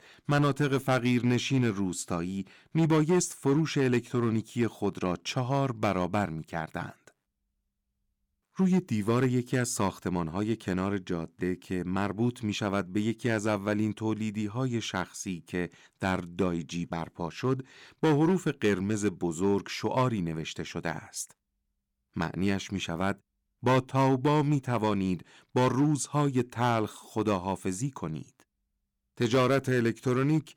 مناطق فقیر نشین روستایی می بایست فروش الکترونیکی خود را چهار برابر می کردند. روی دیوار یکی از ساختمان های کنار جاده که مربوط می شود به یکی از اولین تولیدی های شخصی که در دایجی برپا شد با حروف قرمز بزرگ شعاری نوشته شده است. معنیش می شود با تاوبا می توانید با روزهای تلخ خداحافظی کنید. تجارت الکترونیک